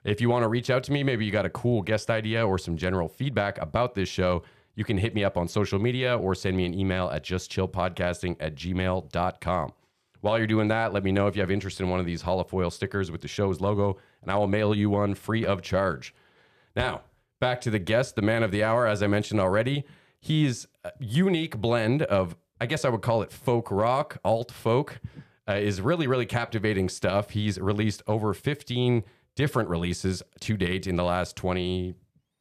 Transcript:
If you want to reach out to me, maybe you got a cool guest idea or some general feedback about this show, you can hit me up on social media or send me an email at justchillpodcasting at gmail.com. While you're doing that, let me know if you have interest in one of these holofoil stickers with the show's logo, and I will mail you one free of charge. Now, back to the guest, the man of the hour, as I mentioned already. He's a unique blend of, I guess I would call it folk rock, alt folk, uh, is really, really captivating stuff. He's released over 15 different releases to date in the last 20,